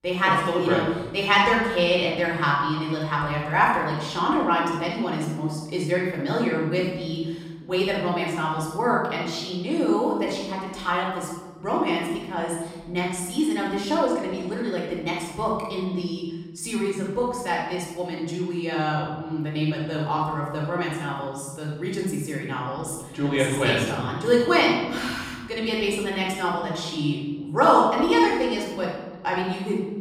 they had a, still a you know, they had their kid and they're happy and they live happily after after. Like Shonda Rhimes, if anyone is most is very familiar with the way that romance novels work, and she knew that she had to tie up this. Romance, because next season of this show is going to be literally like the next book in the series of books that this woman Julia, the name of the author of the romance novels, the Regency series novels, Julia Quinn, is based on Julia Quinn, going to be based on the next novel that she wrote. And the other thing is what I mean. You could